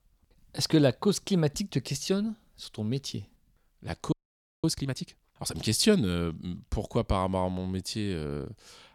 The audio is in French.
Est-ce que la cause climatique te questionne sur ton métier la cause climatique. Alors ça me questionne, pourquoi par rapport à mon métier...